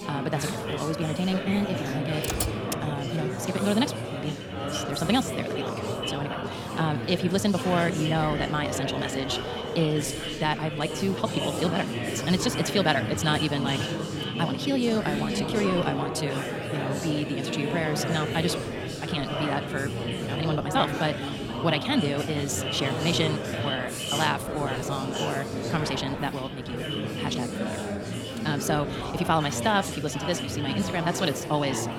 uh, but that's okay it'll always be entertaining and if you don't like it uh, you know skip it and go to the next one maybe there's something else there that you like so anyway um, if you've listened before you know that my essential message is that i like to help people feel better it's and it's just it's feel better it's not even like i want to heal you i want to cure you i want to you know, be the answer to your prayers. no, i just, i can't be that for, you know, anyone but myself. but what i can do is share information or a laugh or a song or a conversation that will make you hashtag feel better. Um, so if you follow my stuff, if you've listened to this, if you see my instagram, that's what it's always,